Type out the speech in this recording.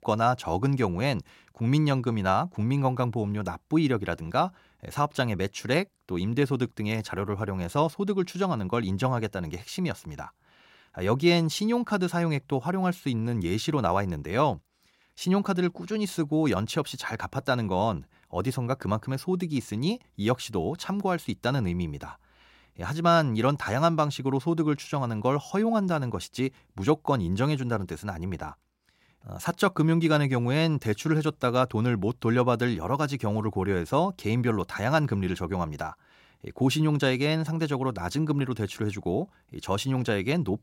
적은 경우엔 국민연금이나 국민건강보험료 납부 이력이라든가 사업장의 매출액, 또 임대소득 등의 자료를 활용해서 소득을 추정하는 걸 인정하겠다는 게 핵심이었습니다. 여기엔 신용카드 사용액도 활용할 수 있는 예시로 나와 있는데요. 신용카드를 꾸준히 쓰고 연체 없이 잘 갚았다는 건 어디선가 그만큼의 소득이 있으니 이 역시도 참고할 수 있다는 의미입니다. 하지만 이런 다양한 방식으로 소득을 추정하는 걸 허용한다는 것이지 무조건 인정해준다는 뜻은 아닙니다. 사적 금융기관의 경우엔 대출을 해줬다가 돈을 못 돌려받을 여러 가지 경우를 고려해서 개인별로 다양한 금리를 적용합니다. 고신용자에겐 상대적으로 낮은 금리로 대출을 해주고 저신용자에겐